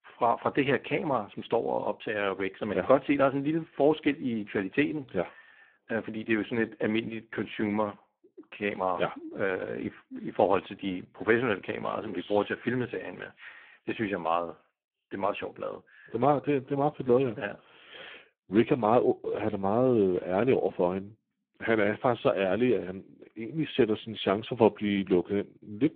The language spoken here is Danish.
fra, fra det her kamera som står og optager Rick. så man ja. kan godt se at der er sådan en lille forskel i kvaliteten ja. Fordi det er jo sådan et almindeligt consumer kamera ja. øh, i, i forhold til de professionelle kameraer, som de bruger til at filme serien med. Det synes jeg er meget, det er meget sjovt lavet. Det er meget, det er meget fedt lavet, ja. ja. Rick er meget, han er meget ærlig over for hende. Han er faktisk så ærlig, at han egentlig sætter sine chancer for at blive lukket ind. Lidt,